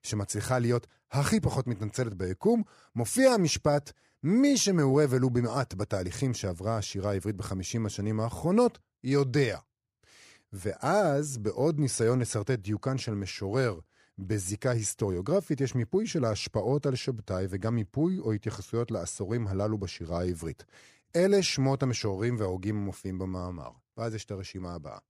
שמצליחה להיות הכי פחות מתנצלת ביקום, מופיע המשפט, מי שמעורב ולו במעט בתהליכים שעברה השירה העברית בחמישים השנים האחרונות, יודע. ואז, בעוד ניסיון נסרטט דיוקן של משורר בזיקה היסטוריוגרפית, יש מיפוי של ההשפעות על שבתאי וגם מיפוי או התייחסויות לעשורים הללו בשירה העברית. אלה שמות המשוררים וההוגים המופיעים במאמר. ואז יש את הרשימה הבאה.